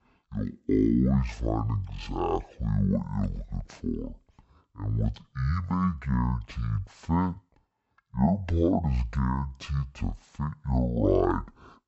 you'll always find exactly what you're looking for. And with eBay Guaranteed Fit, your part is guaranteed to fit your ride